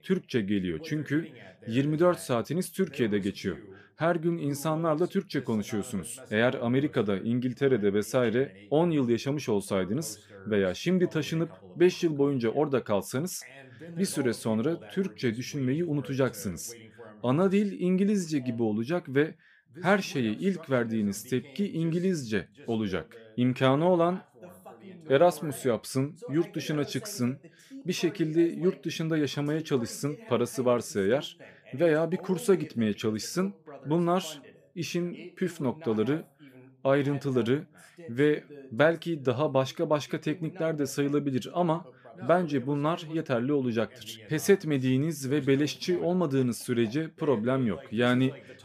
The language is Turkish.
Türkçe geliyor. Çünkü 24 saatiniz Türkiye'de geçiyor. Her gün insanlarla Türkçe konuşuyorsunuz. Eğer Amerika'da, İngiltere'de vesaire 10 yıl yaşamış olsaydınız veya şimdi taşınıp 5 yıl boyunca orada kalsanız bir süre sonra Türkçe düşünmeyi unutacaksınız. Ana dil İngilizce gibi olacak ve her şeye ilk verdiğiniz tepki İngilizce olacak. İmkanı olan Erasmus yapsın, yurt dışına çıksın, bir şekilde yurt dışında yaşamaya çalışsın, parası varsa eğer veya bir kursa gitmeye çalışsın. Bunlar işin püf noktaları, ayrıntıları ve belki daha başka başka teknikler de sayılabilir ama bence bunlar yeterli olacaktır. Pes etmediğiniz ve beleşçi olmadığınız sürece problem yok. Yani